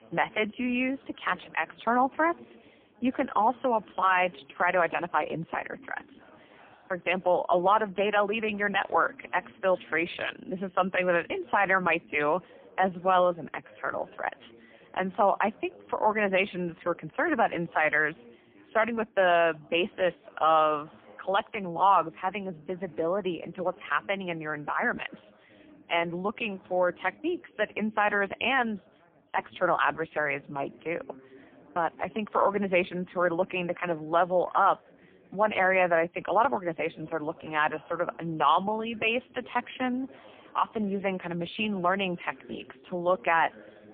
methods you use to catch external threats, you can also apply to try to identify insider threats. For example, a lot of data leaving your network, exfiltration. This is something that an insider might do as well as an external threat. And so I think for organizations who are concerned about insiders, starting with the basis of collecting logs, having this visibility into what's happening in your environment. And looking for techniques that insiders and external adversaries might do. But I think for organizations who are looking to kind of level up, one area that I think a lot of organizations are looking at is sort of anomaly based detection, often using kind of machine learning techniques to look at,